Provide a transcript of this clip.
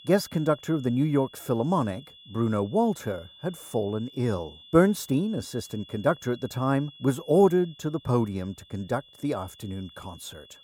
guest conductor of the New York Philharmonic, Bruno Walter, had fallen ill. Bernstein, assistant conductor at the time, was ordered to the podium to conduct the afternoon concert.